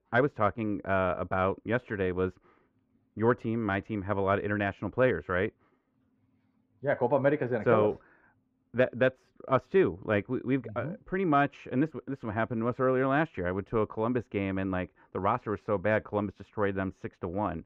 I was talking uh, about yesterday was your team, my team, have a lot of international players, right? Yeah, Copa America's so in So that—that's us too. Like we, we've mm-hmm. got pretty much, and this—this what this happened to us earlier last year. I went to a Columbus game, and like the roster was so bad, Columbus destroyed them six to one.